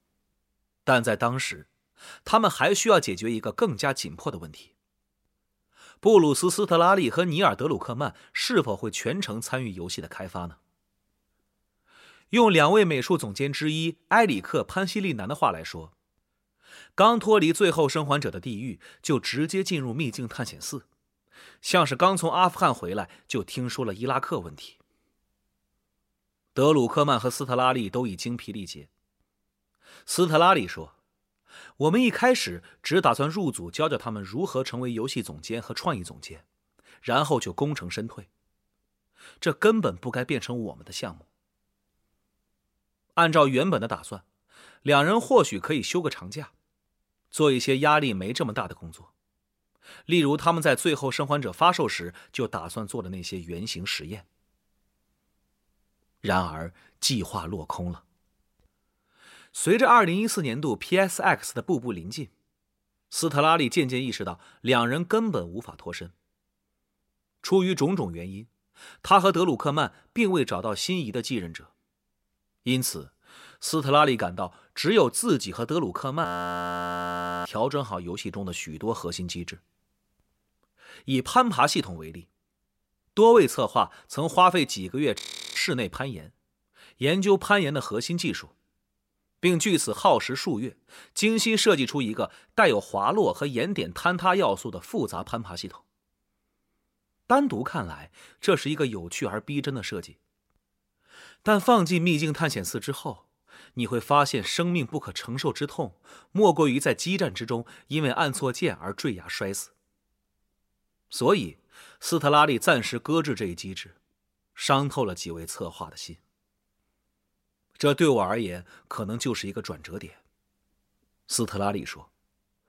但在当时，他们还需要解决一个更加紧迫的问题。布鲁斯·斯特拉利和尼尔·德鲁克曼是否会全程参与游戏的开发呢？用两位美术总监之一埃里克·潘西利南的话来说：“刚脱离最后生还者的地狱，就直接进入秘境探险四，像是刚从阿富汗回来就听说了伊拉克问题。”德鲁克曼和斯特拉利都已精疲力竭。斯特拉利说。我们一开始只打算入组，教教他们如何成为游戏总监和创意总监，然后就功成身退。这根本不该变成我们的项目。按照原本的打算，两人或许可以休个长假，做一些压力没这么大的工作，例如他们在《最后生还者》发售时就打算做的那些原型实验。然而，计划落空了。随着2014年度 PSX 的步步临近，斯特拉利渐渐意识到两人根本无法脱身。出于种种原因，他和德鲁克曼并未找到心仪的继任者，因此，斯特拉利感到只有自己和德鲁克曼调整好游戏中的许多核心机制。以攀爬系统为例，多位策划曾花费几个月室内攀岩，研究攀岩的核心技术。并据此耗时数月，精心设计出一个带有滑落和岩点坍塌要素的复杂攀爬系统。单独看来，这是一个有趣而逼真的设计。但放进秘境探险四之后，你会发现生命不可承受之痛，莫过于在激战之中因为按错键而坠崖摔死。所以，斯特拉利暂时搁置这一机制，伤透了几位策划的心。这对我而言可能就是一个转折点，斯特拉利说